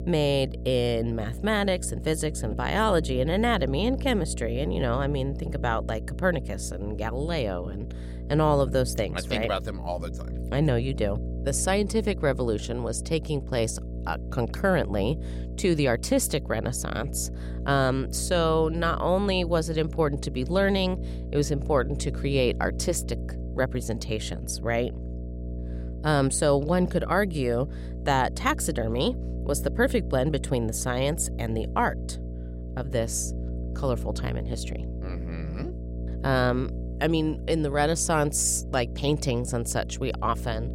made in mathematics and physics and biology and anatomy and chemistry. And, you know, I mean, think about like Copernicus and Galileo and, and all of those things. I think right? about them all the time. I know you do. The scientific revolution was taking place. Uh, concurrently to the artistic Renaissance. Um, so, not only was it important to be learning, it was important to create artistic representations, right? Um, so, one could argue that taxidermy was the perfect blend between the science and the art of this colorful time in history. Mm-hmm. Um, I mean, in the Renaissance, like paintings and such, we often